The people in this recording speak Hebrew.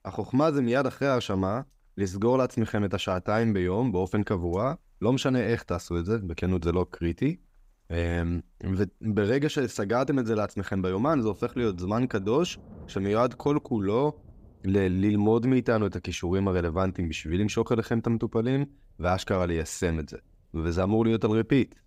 החוכמה זה מיד אחרי ההאשמה, לסגור לעצמכם את השעתיים ביום באופן קבוע, לא משנה איך תעשו את זה, בכנות זה לא קריטי. וברגע שסגרתם את זה לעצמכם ביומן, זה הופך להיות זמן קדוש, שמיועד כל-כולו ללמוד מאיתנו את הכישורים הרלוונטיים בשביל למשוך עליכם את המטופלים, ואשכרה ליישם את זה. וזה אמור להיות על repeat.